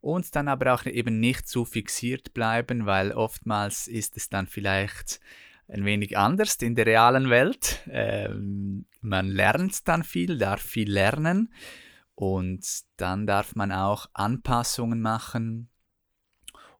Und dann aber auch eben nicht zu so fixiert bleiben, weil oftmals ist es dann vielleicht ein wenig anders in der realen Welt. Ähm, man lernt dann viel, darf viel lernen und dann darf man auch anpassungen machen